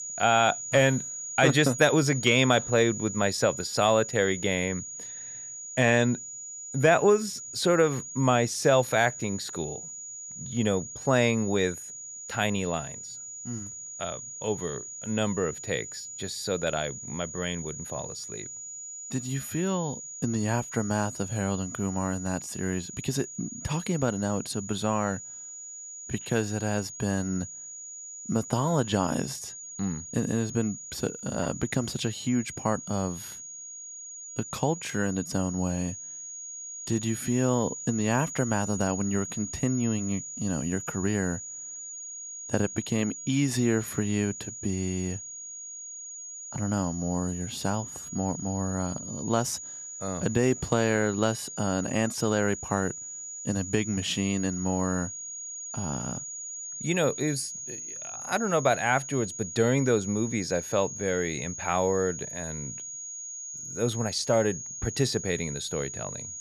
uh, and I just—that was a game I played with myself, the solitary game, and that was sort of my self-acting school. You know, playing with tiny lines mm. uh, over a number of takes, just so that I my brain wouldn't fall asleep. Did you feel in the aftermath of Harold and Kumar in that series? Because it, talking about it now, it's so bizarre because it has been mythologized and mm. has been, uh, become such a huge part of the culture in its own way. Did you feel in the aftermath of that, when you were continuing, you know, your career that it became easier for you to be, I don't know, more yourself, more, more, uh, less oh. a day player, less uh, an ancillary part in a big machine and more, uh, you know, it was, I don't know about afterwards, but during those movies, I felt very empowered. And that was when I started participating in the storytelling